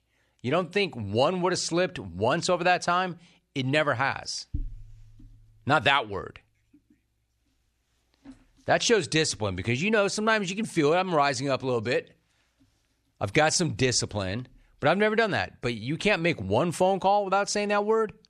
You don't think one would have slipped once over that time? It never has. Not that word. That shows discipline because you know sometimes you can feel it I'm rising up a little bit. I've got some discipline, but I've never done that but you can't make one phone call without saying that word